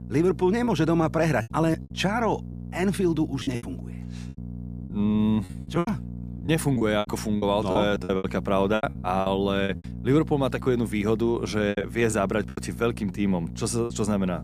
Liverpool nemôže doma prehrať. Ale čaro Enfieldu už nefunguje. Čo? Nefunguje ako fungoval, no. to, je, to je veľká pravda, ale Liverpool má takú jednu výhodu, že vie zábrať proti veľkým tímom. Čo, sa, čo znamená